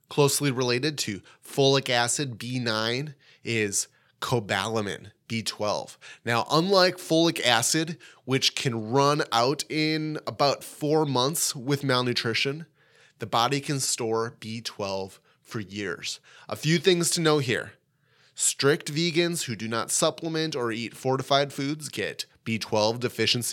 Closely related to folic acid B9 is Cobalamin, B12. Now, unlike folic acid, which can run out in about four months with malnutrition, the body can store B12 for years. A few things to know here. Strict vegans who do not supplement or eat fortified foods get B12